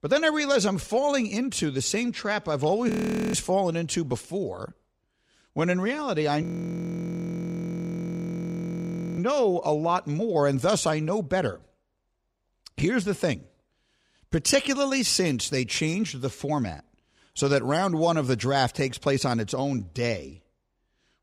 But then I realized I'm falling into the same trap I've always fallen into before, when in reality, I know a lot more and thus I know better. Here's the thing, particularly since they changed the format so that round one of the draft takes place on its own day.